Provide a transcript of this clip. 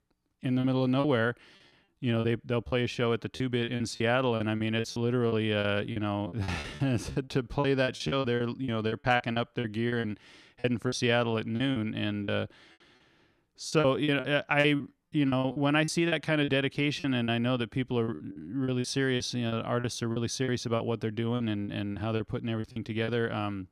in the middle of nowhere. You know they they'll play a show at the Two Bit in Seattle, and I mean it's literally uh you know to play that show they're you know they're packing up their gear and heading for Seattle at noon, and uh, so you know I you know when I see that kind of dedication and I know that people are really serious you know artists are really serious about what they're doing and and how they're putting everything together. Um,